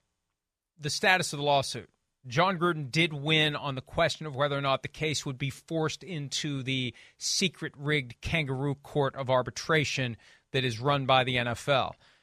the status of the lawsuit John Gruden did win on the question of whether or not the case would be forced into the secret rigged kangaroo court of arbitration that is run by the NFL.